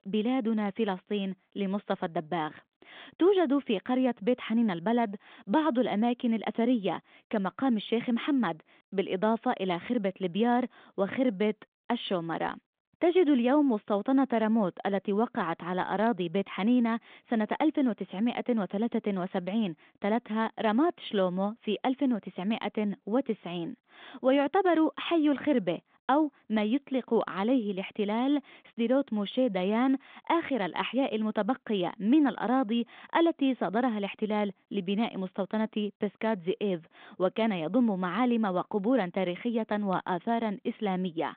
بلادنا فلسطين لمصطفى الدباغ توجد في قرية بيت حنين البلد بعض الأماكن الأثرية كمقام الشيخ محمد بالإضافة إلى خربة لبيار وخربة الشومرة تجد اليوم مستوطنة راموت التي وقعت على أراضي بيت حنينة سنة 1973 تلتها رمات شلومو في 1990 ويعتبر حي الخربة أو ما يطلق عليه الاحتلال سديروت موشي ديان آخر الأحياء المتبقية من الأراضي التي صادرها الاحتلال لبناء مستوطنة بسكات زئيف وكان يضم معالم وقبورا تاريخية وآثارا إسلامية